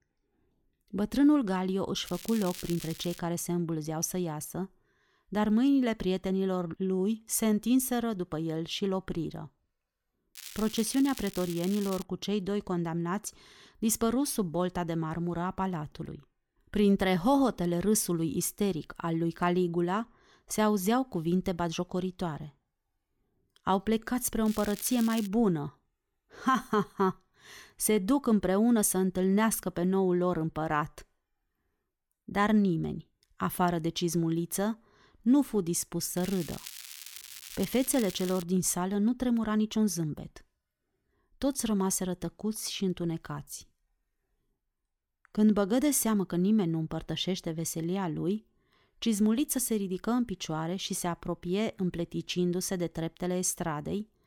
Bătrânul Galio își făcu loc printre cei care se îmbulzeau să iasă, dar mâinile prietenilor lui se întinseră după el și-l opriră. Procesiunea pretorienilor cu cei doi condamnați dispăru sub bolta de marmură a palatului. Printre hohotele râsului isteric al lui Caligula se auzeau cuvinte bajocoritoare. Au plecat spre o împărăție mai bună. Ha, ha, ha! Se duc împreună să întâlnească pe noul lor împărat. Dar nimeni, afară de cizmuliță, nu fu dispus să râdă. Pe fețele celor din sală nu tremura niciun zâmbet. Toți rămase rătăcuți și întunecați. Când băgă de seamă că nimeni nu împărtășește veselia lui, să se ridică în picioare și se apropie împleticindu-se de treptele estradei,